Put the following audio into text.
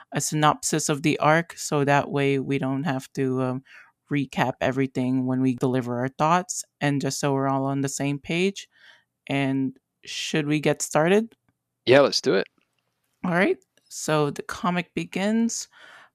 a synopsis of the arc, so that way we don't have to um, recap everything when we deliver our thoughts, and just so we're all on the same page. And should we get started? Yeah, let's do it. All right. So the comic begins.